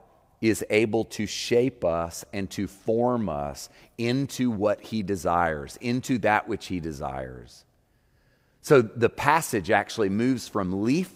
is able to shape us and to form us into what he desires, into that which he desires. So, the passage actually moves from leaf